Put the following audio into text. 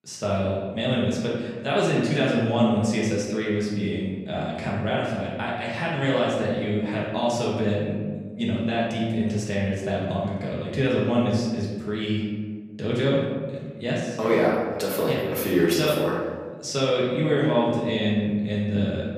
style mailing list but that was in 2001 when css3 was being uh, kind of ratified I, I hadn't realized that you had also been you know that deep into standards that long ago like 2001 is is pre dojo yes oh yeah definitely yeah. a few years so, before so you were involved in in the